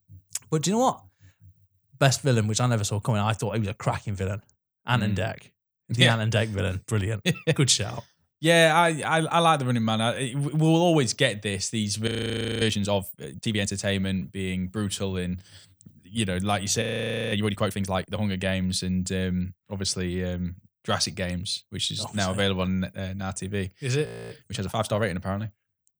But do you know what? Best villain, which I never saw coming. I thought he was a cracking villain Ann and mm. Deck. The yeah. Ann and Deck villain. Brilliant. Good shout. Yeah, I, I I like the running man. I, we'll always get this these versions of TV entertainment being brutal. in. you know, like you said, you already quoted things like The Hunger Games and um, obviously um, Jurassic Games, which is obviously. now available on uh, NAR TV. Is it? Which has a five star rating, apparently.